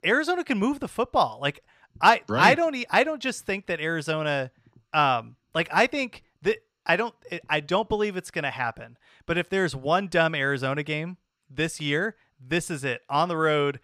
Arizona can move the football. Like i right. i don't I don't just think that Arizona, um, like I think that I don't I don't believe it's gonna happen. But if there's one dumb Arizona game this year, this is it on the road